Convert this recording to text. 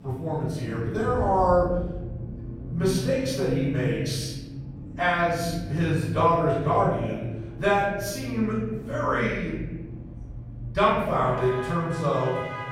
performance here, but there are mistakes that he makes. As his daughter's guardian that seem very dumbfounded in terms of